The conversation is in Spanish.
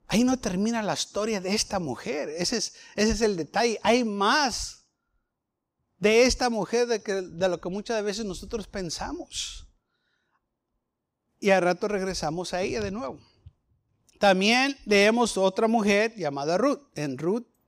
ahí no termina la historia de esta mujer. Ese es, ese es el detalle. Hay más de esta mujer de, que, de lo que muchas veces nosotros pensamos. Y al rato regresamos a ella de nuevo. También leemos otra mujer llamada Ruth, en Ruth.